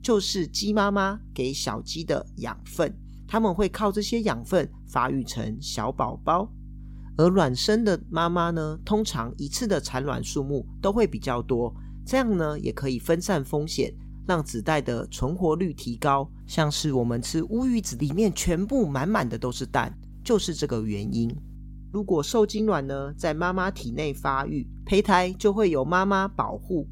就是鸡妈妈给小鸡的养分。他们会靠这些养分发育成小宝宝。而卵生的妈妈呢，通常一次的产卵数目都会比较多。这样呢，也可以分散风险，让子代的存活率提高。像是我们吃乌鱼子，里面全部满满的都是蛋，就是这个原因。如果受精卵呢，在妈妈体内发育，胚胎就会有妈妈保护